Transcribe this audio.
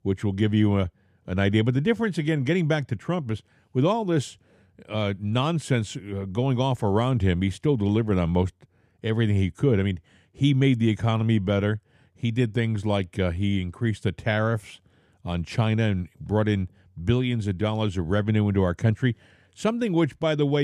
which will give you a, an idea. But the difference, again, getting back to Trump, is with all this uh, nonsense going off around him, he still delivered on most everything he could. I mean, he made the economy better. He did things like uh, he increased the tariffs on China and brought in billions of dollars of revenue into our country. Something which, by the